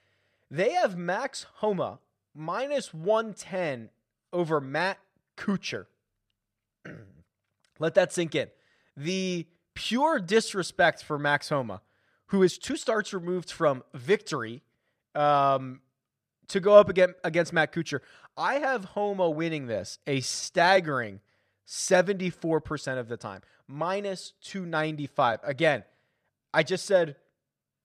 They have Max Homa minus one ten over Matt Kuchar. Let that sink in. The pure disrespect for Max Homa, who is two starts removed from victory, um, to go up against Matt Kucher. I have Homa winning this a staggering 74% of the time, minus 295. Again, I just said